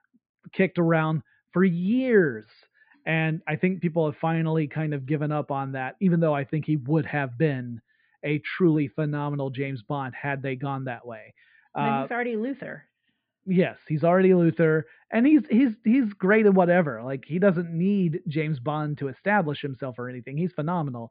kicked around for years, and I think people have finally kind of given up on that. Even though I think he would have been a truly phenomenal James Bond had they gone that way. it's uh, already Luther. Yes, he's already Luther, and he's he's he's great at whatever like he doesn't need James Bond to establish himself or anything. He's phenomenal